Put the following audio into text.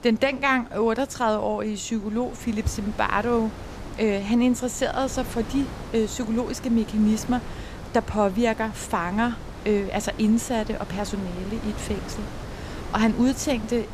Den dengang 38-årige psykolog Philip Zimbardo, øh, han interesserede sig for de øh, psykologiske mekanismer, der påvirker fanger, Øh, altså indsatte og personale i et fængsel. Og han udtænkte